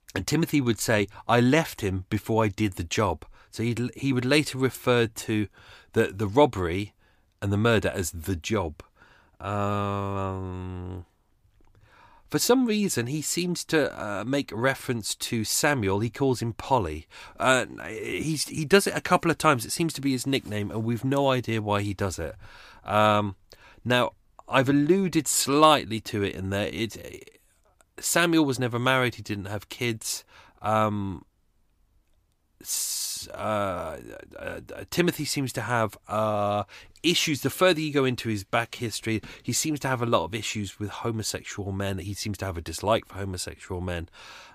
and Timothy would say, "I left him before I did the job." So he he would later refer to the the robbery and the murder as the job. Um... For some reason, he seems to uh, make reference to Samuel. He calls him Polly. Uh, he's, he does it a couple of times. It seems to be his nickname, and we've no idea why he does it. Um, now, I've alluded slightly to it in there. It, Samuel was never married, he didn't have kids. Um, so. Uh, uh, uh, Timothy seems to have uh, issues. The further you go into his back history, he seems to have a lot of issues with homosexual men. He seems to have a dislike for homosexual men,